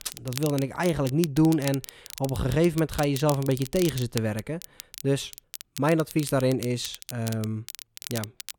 dat wilde ik eigenlijk niet doen. En op een gegeven moment ga je zelf een beetje tegen zitten werken. Dus mijn advies daarin is. Um... Ja,